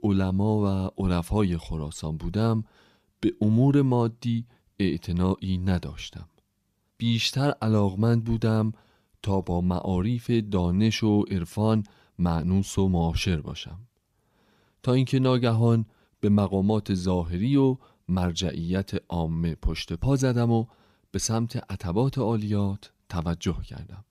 علما و عرفای خراسان بودم به امور مادی اعتنایی نداشتم. بیشتر علاقمند بودم تا با معاریف دانش و عرفان معنوس و معاشر باشم تا اینکه ناگهان به مقامات ظاهری و مرجعیت عامه پشت پا زدم و به سمت عطبات عالیات توجه کردم